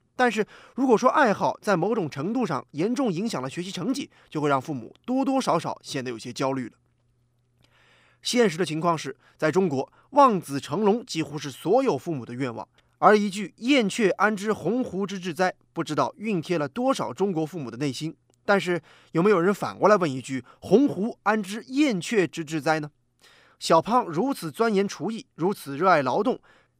。但是，如果说爱好在某种程度上严重影响了学习成绩，就会让父母多多少少显得有些焦虑了。现实的情况是在中国。望子成龙几乎是所有父母的愿望，而一句“燕雀安知鸿鹄之志哉”，不知道熨贴了多少中国父母的内心。但是，有没有人反过来问一句：“鸿鹄安知燕雀之志哉？”呢？小胖如此钻研厨艺，如此热爱劳动